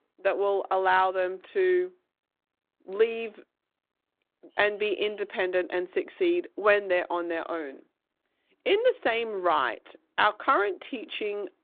that will allow them to leave and be independent and succeed when they're on their own. In the same right, our current teaching